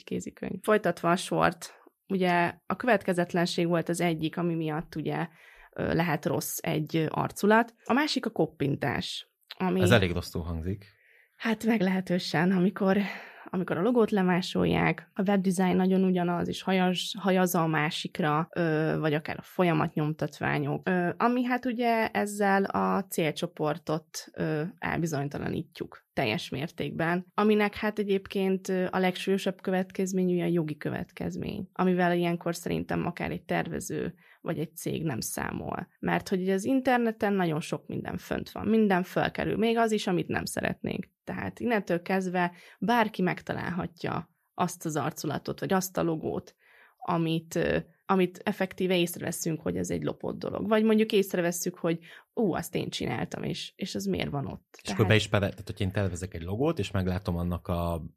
kézikönyv. Folytatva a sort, ugye a következetlenség volt az egyik, ami miatt ugye lehet rossz egy arculat. A másik a koppintás. Ami, Ez elég rosszul hangzik. Hát meglehetősen, amikor, amikor a logót lemásolják, a webdesign nagyon ugyanaz, és hajaz, a másikra, vagy akár a folyamat nyomtatványok, ami hát ugye ezzel a célcsoportot elbizonytalanítjuk. Teljes mértékben. Aminek hát egyébként a legsúlyosabb következményű a jogi következmény, amivel ilyenkor szerintem akár egy tervező vagy egy cég nem számol. Mert hogy az interneten nagyon sok minden fönt van, minden felkerül, még az is, amit nem szeretnénk. Tehát innentől kezdve bárki megtalálhatja azt az arculatot, vagy azt a logót, amit amit effektíve észreveszünk, hogy ez egy lopott dolog. Vagy mondjuk észreveszünk, hogy ó, azt én csináltam is, és, és az miért van ott. És tehát... akkor be is pereltet, hogy én tervezek egy logót, és meglátom annak a